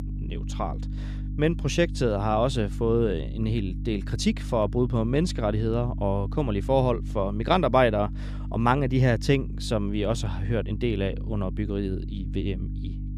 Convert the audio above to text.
Men projektet har også fået en hel del kritik for at bryde på menneskerettigheder og kummerlige forhold for migrantarbejdere og mange af de her ting, som vi også har hørt en del af under byggeriet i VM i